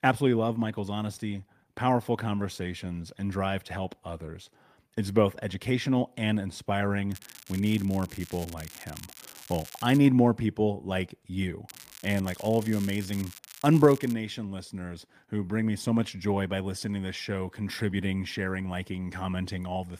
Absolutely love Michael's honesty, powerful conversations, and drive to help others. It's both educational and inspiring. We need more people like him. Well, I need more people like you and like all of you amazing Unbroken Nation listeners who bring me so much joy by listening to this show, contributing, sharing, liking, commenting, all the